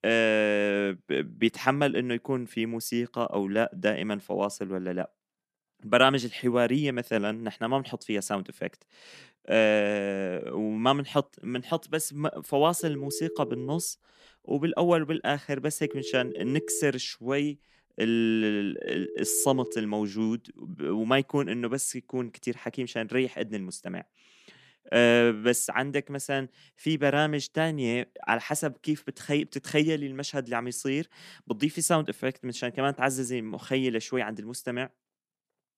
بيتحمل إنه يكون في موسيقى أو لا، دائما فواصل ولا لا؟ البرامج الحوارية مثلا نحن ما بنحط فيها ساوند افكت. ااا وما بنحط بنحط بس فواصل الموسيقى بالنص وبالأول وبالآخر بس هيك منشان نكسر شوي الصمت الموجود وما يكون انه بس يكون كتير حكيم مشان ريح اذن المستمع أه بس عندك مثلا في برامج تانية على حسب كيف بتخي... بتتخيلي المشهد اللي عم يصير بتضيفي ساوند افكت مشان كمان تعززي المخيله شوي عند المستمع